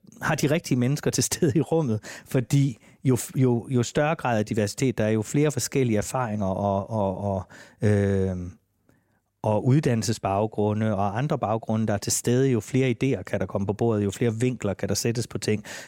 har de rigtige mennesker til stede i rummet, fordi jo, jo, jo større grad af diversitet, der er jo flere forskellige erfaringer og... og, og øh, og uddannelsesbaggrunde og andre baggrunde, der er til stede, jo flere idéer kan der komme på bordet, jo flere vinkler kan der sættes på ting,